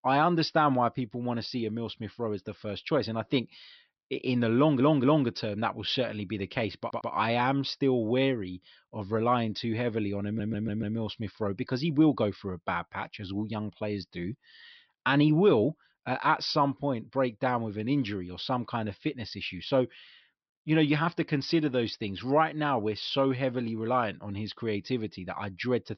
i understand why people want to see emil smith-row as the first choice, and i think in the longer term, that will certainly be the case. but i am still wary of relying too heavily on emil smith-row, because he will go through a bad patch, as all young players do and he will uh, at some point break down with an injury or some kind of fitness issue so you know you have to consider those things right now we're so heavily reliant on his creativity that i dread to